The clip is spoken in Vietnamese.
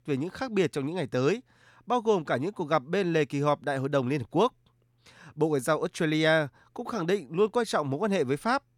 về những khác biệt trong những ngày tới bao gồm cả những cuộc gặp bên lề kỳ họp đại hội đồng liên hợp quốc bộ ngoại giao australia cũng khẳng định luôn coi trọng mối quan hệ với pháp